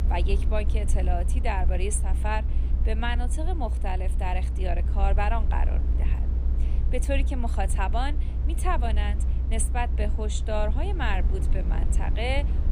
و یک بانک اطلاعاتی درباره سفر به مناطق مختلف در اختیار کاربران قرار می دهد. به طوری که مخاطبان می توانند نسبت به هشدارهای مربوط به منطقه